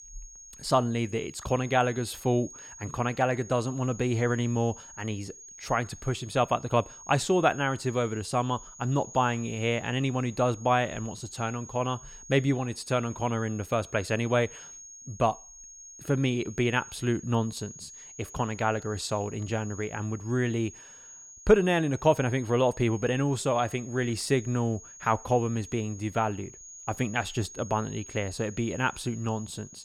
suddenly that it's Conor Gallagher's fault, and Conor Gallagher doesn't want to be here anymore, and he's trying to push himself at the club I saw that narrative over the summer I'm not buying it here and anyone who does buy it and wants to turn on Connor maybe you wanted to turn on Connor in the first place anyway but for me it would be an absolute nonsense if Connor Gallagher is sold in January and would really put a nail in the coffin I think for a lot of people but then also I think really signal how Cobham is being devalued. I think that's just abundantly clear. So it'd be an absolute nonsense